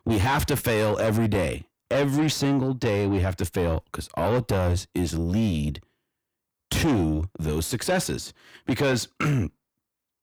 We have to fail every day every single day we have to fail because all it does is lead to those successes because